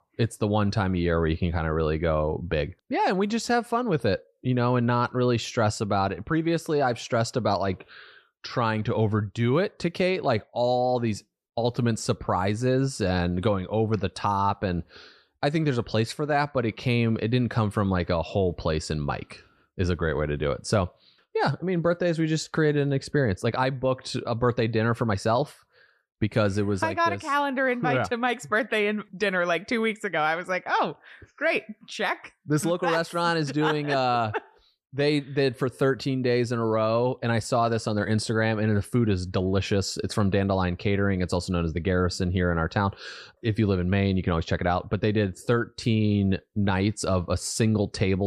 It's the one time a year where you can kind of really go big. Yeah. And we just have fun with it, you know, and not really stress about it. Previously, I've stressed about like trying to overdo it to Kate, like all these ultimate surprises and going over the top and, i think there's a place for that but it came it didn't come from like a whole place in mike is a great way to do it so yeah i mean birthdays we just created an experience like i booked a birthday dinner for myself because it was I like i got this, a calendar invite yeah. to mike's birthday and dinner like two weeks ago i was like oh great check this That's local restaurant done. is doing uh They did for thirteen days in a row, and I saw this on their Instagram, and the food is delicious. It's from Dandelion Catering. It's also known as the Garrison here in our town. If you live in Maine, you can always check it out. But they did thirteen nights of a single